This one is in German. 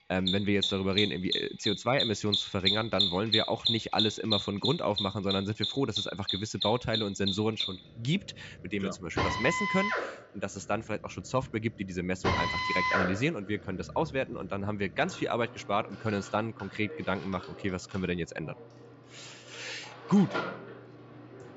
ähm, wenn wir jetzt darüber reden, irgendwie CO2-Emissionen zu verringern, dann wollen wir auch nicht alles immer von Grund auf machen, sondern sind wir froh, dass es einfach gewisse Bauteile und Sensoren schon gibt, mit denen Klar. wir zum Beispiel was messen können und dass es dann vielleicht auch schon Software gibt, die diese Messung einfach direkt analysieren und wir können das auswerten und dann haben wir ganz viel Arbeit gespart und können uns dann konkret Gedanken machen, okay, was können wir denn jetzt ändern? Gut.